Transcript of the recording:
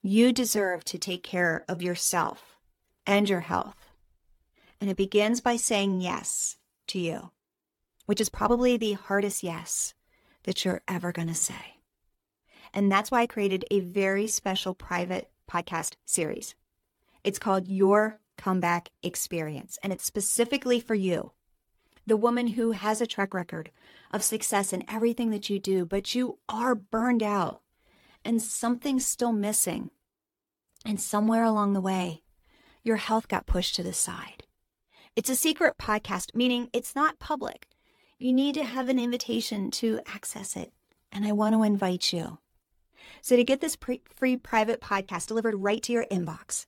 You deserve to take care of yourself and your health. And it begins by saying yes to you. Which is probably the hardest yes that you're ever going to say. And that's why I created a very special private podcast series. It's called Your Comeback Experience. And it's specifically for you, the woman who has a track record of success in everything that you do, but you are burned out and something's still missing. And somewhere along the way, your health got pushed to the side. It's a secret podcast, meaning it's not public. You need to have an invitation to access it. And I want to invite you. So, to get this pre- free private podcast delivered right to your inbox,